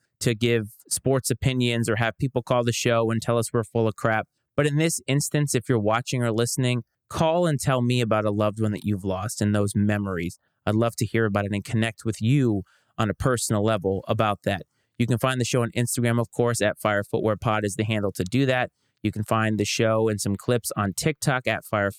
to give sports opinions or have people call the show and tell us we're full of crap. But in this instance, if you're watching or listening, call and tell me about a loved one that you've lost and those memories. I'd love to hear about it and connect with you on a personal level about that. You can find the show on Instagram, of course. At FirefootwearPod is the handle to do that. You can find the show and some clips on TikTok. At